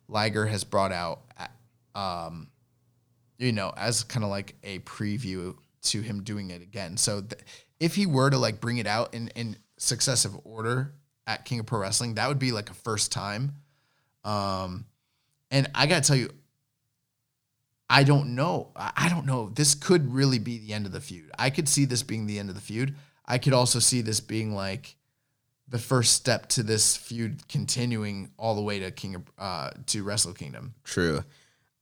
Liger has brought out. Um, you know, as kind of like a preview to him doing it again. So th- if he were to like bring it out in, in successive order at King of Pro Wrestling, that would be like a first time. Um and I got to tell you I don't know. I don't know. This could really be the end of the feud. I could see this being the end of the feud. I could also see this being like the first step to this feud continuing all the way to King of, uh to Wrestle Kingdom. True.